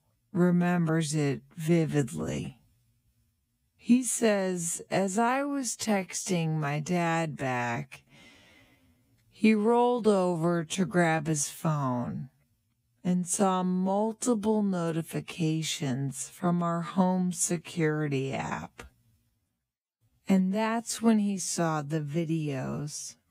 remembers it vividly. He says, as I was texting my dad back, he rolled over to grab his phone and saw multiple notifications from our home security app. And that's when he saw the videos